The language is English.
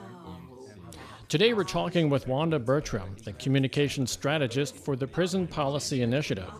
Today we're talking with Wanda Bertram, the communications strategist for the Prison Policy Initiative.